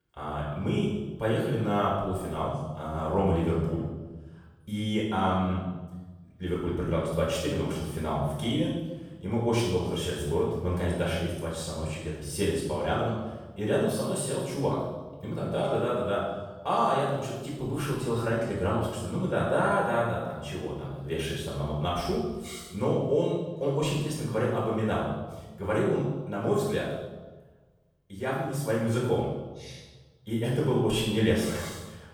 А, мы поехали на полуфинал а, Рома-Ливерпуль. И а, Ливерпуль проиграл 2-4, но вышел в финал в Киеве. И мы очень долго возвращались в город. Мы, наконец, дошли в 2 часа ночи где-то, сели с Паулянером. И рядом со мной сел чувак. И мы там, да-да-да-да-да. А, я там что-то типа бывшего телохранителя Грановского, что ли? Ну, мы да-да-да-да, там чего там, вешаясь там на, пшу. Но он, он очень интересно говорил об Аминалу. Говорил он, на мой взгляд, явно не своим языком. И это было очень нелестно.